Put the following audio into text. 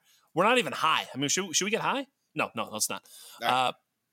We're not even high. I mean, should, should we get high? No, no, let's not. No.